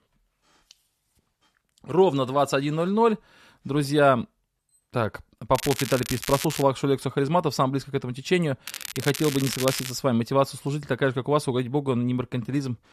Ровно 21.00. Друзья, так... Попов Виталий пишет, прослушал вашу лекцию харизматов, сам близко к этому течению и хотел бы не согласиться с вами. Мотивация служить такая же, как у вас, угодить богу, не меркантилизм